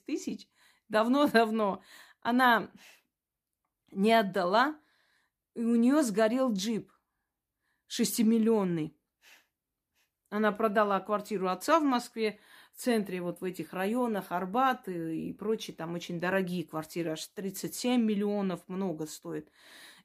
тысяч. Давно-давно. Она не отдала, и у нее сгорел джип шестимиллионный. Она продала квартиру отца в Москве. В центре вот в этих районах Арбат и прочие там очень дорогие квартиры, аж 37 миллионов много стоит.